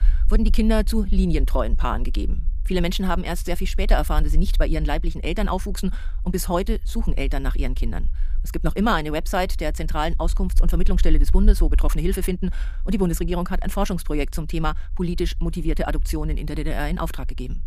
wurden die Kinder zu linientreuen Paaren gegeben. Viele Menschen haben erst sehr viel später erfahren, dass sie nicht bei ihren leiblichen Eltern aufwuchsen, und bis heute suchen Eltern nach ihren Kindern. Es gibt noch immer eine Website der zentralen Auskunfts- und Vermittlungsstelle des Bundes, wo betroffene Hilfe finden, und die Bundesregierung hat ein Forschungsprojekt zum Thema politisch motivierte Adoptionen in der DDR in Auftrag gegeben.